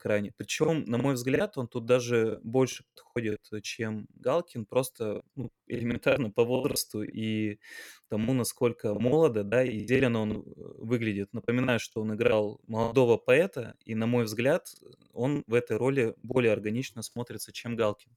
Причем, на мой взгляд, он тут даже больше подходит, чем Галкин, просто ну, элементарно по возрасту и тому, насколько молодо, да, и но он выглядит напоминаю что он играл молодого поэта и на мой взгляд он в этой роли более органично смотрится чем галкин